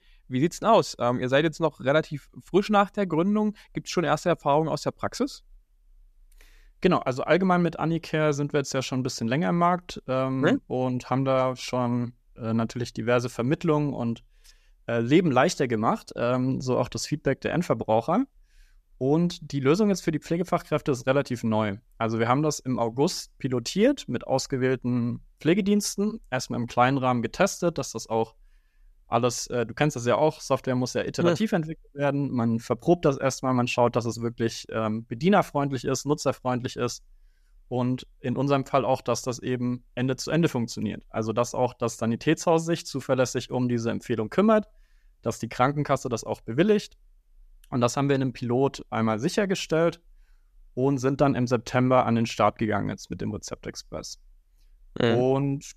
Wie sieht es denn aus? Ähm, ihr seid jetzt noch relativ frisch nach der Gründung. Gibt es schon erste Erfahrungen aus der Praxis? Genau, also allgemein mit Anicare sind wir jetzt ja schon ein bisschen länger im Markt ähm, mhm. und haben da schon äh, natürlich diverse Vermittlungen und äh, Leben leichter gemacht. Ähm, so auch das Feedback der Endverbraucher. Und die Lösung jetzt für die Pflegefachkräfte ist relativ neu. Also, wir haben das im August pilotiert mit ausgewählten Pflegediensten, erstmal im kleinen Rahmen getestet, dass das auch. Alles, äh, du kennst das ja auch, Software muss ja iterativ ja. entwickelt werden. Man verprobt das erstmal, man schaut, dass es wirklich ähm, bedienerfreundlich ist, nutzerfreundlich ist und in unserem Fall auch, dass das eben Ende zu Ende funktioniert. Also, dass auch das Sanitätshaus sich zuverlässig um diese Empfehlung kümmert, dass die Krankenkasse das auch bewilligt. Und das haben wir in einem Pilot einmal sichergestellt und sind dann im September an den Start gegangen jetzt mit dem RezeptExpress und